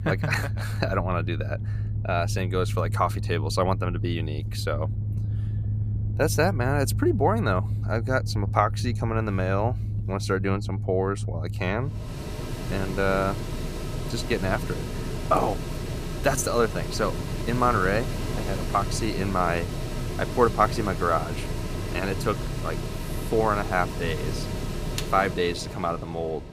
like I, I don't want to do that uh, same goes for like coffee tables i want them to be unique so that's that man it's pretty boring though i've got some epoxy coming in the mail i want to start doing some pours while i can and uh, just getting after it oh that's the other thing so in monterey i had epoxy in my i poured epoxy in my garage and it took like four and a half days Five days to come out of the mold